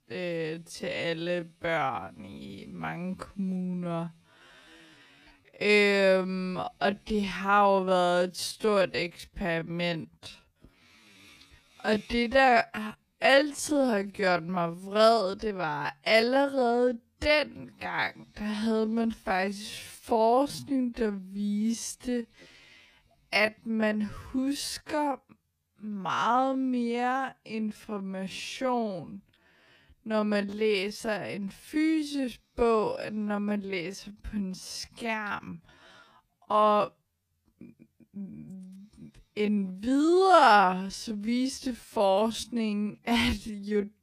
øh, til alle børn i mange kommuner. Øhm, og det har jo været et stort eksperiment. Og det, der altid har gjort mig vred, det var at allerede dengang, der havde man faktisk forskning, der viste, at man husker meget mere information, når man læser en fysisk bog, end når man læser på en skærm. Og end videre så viste forskningen, at jo